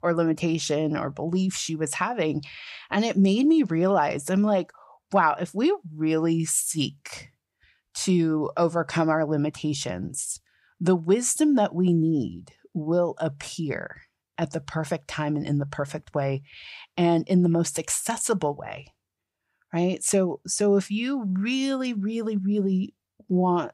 or limitation or belief she was having and it made me realize I'm like wow if we really seek to overcome our limitations the wisdom that we need will appear at the perfect time and in the perfect way and in the most accessible way right so so if you really really really Want